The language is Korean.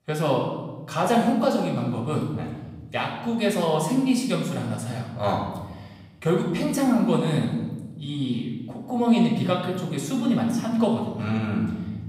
그래서 가장 효과적인 방법은 네. 약국에서 생리식염수를 하나 사요. 어. 결국, 팽창한 거는, 이, 콧구멍에 있는 비각계 쪽에 수분이 많이 찬 거거든요. 음.